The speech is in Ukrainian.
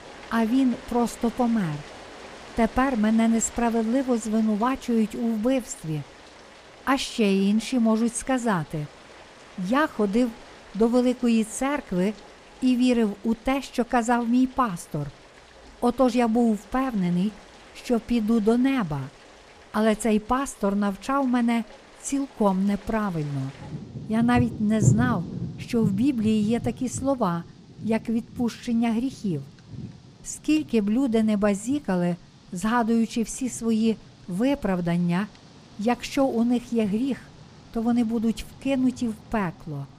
а він просто помер. Тепер мене несправедливо звинувачують у вбивстві. А ще й інші можуть сказати: я ходив до Великої церкви і вірив у те, що казав мій пастор. Отож я був впевнений, що піду до неба, але цей пастор навчав мене цілком неправильно. Я навіть не знав, що в Біблії є такі слова. Як відпущення гріхів. Скільки б люди не базікали, згадуючи всі свої виправдання, якщо у них є гріх, то вони будуть вкинуті в пекло,